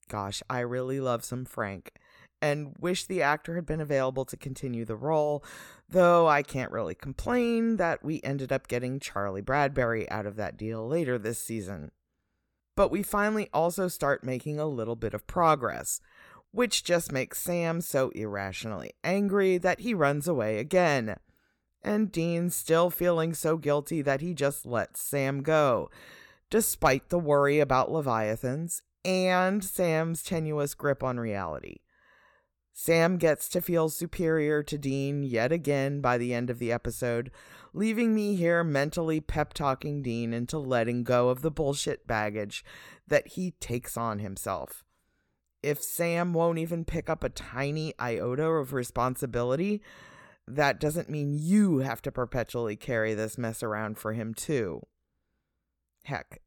gosh i really love some frank and wish the actor had been available to continue the role though i can't really complain that we ended up getting charlie bradbury out of that deal later this season but we finally also start making a little bit of progress which just makes sam so irrationally angry that he runs away again and dean still feeling so guilty that he just lets sam go despite the worry about leviathans and sam's tenuous grip on reality Sam gets to feel superior to Dean yet again by the end of the episode, leaving me here mentally pep talking Dean into letting go of the bullshit baggage that he takes on himself. If Sam won't even pick up a tiny iota of responsibility, that doesn't mean you have to perpetually carry this mess around for him too. Heck,